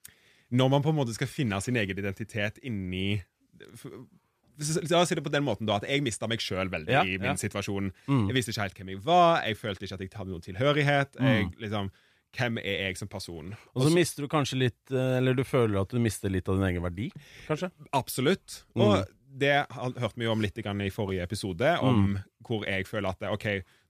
uh, Når man på en måte skal finne sin egen identitet inni så jeg jeg mista meg sjøl veldig ja, i min ja. situasjon. Jeg visste ikke helt hvem jeg var, Jeg følte ikke at jeg hadde noen tilhørighet. Jeg, liksom, hvem er jeg som person? Og så mister du kanskje litt Eller du føler at du mister litt av din egen verdi, kanskje? Absolutt. Mm. Og det hørte vi jo om litt i forrige episode, Om mm. hvor jeg føler at Ok,